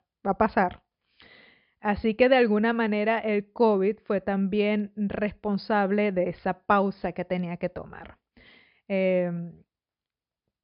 va a pasar. Así que de alguna manera el COVID fue también responsable de esa pausa que tenía que tomar.